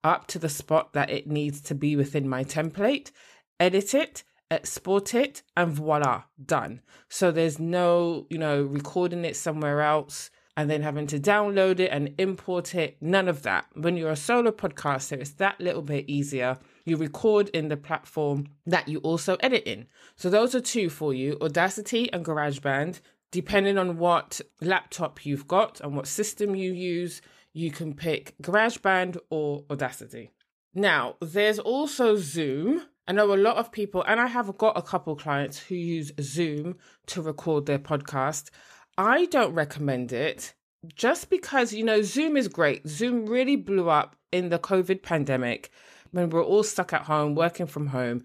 up to the spot that it needs to be within my template, edit it, export it, and voila, done. So there's no, you know, recording it somewhere else and then having to download it and import it. None of that. When you're a solo podcaster, it's that little bit easier. You record in the platform that you also edit in. So those are two for you, Audacity and GarageBand. Depending on what laptop you've got and what system you use, you can pick GarageBand or Audacity. Now, there's also Zoom. I know a lot of people, and I have got a couple of clients who use Zoom to record their podcast. I don't recommend it just because you know Zoom is great. Zoom really blew up in the COVID pandemic when we we're all stuck at home, working from home.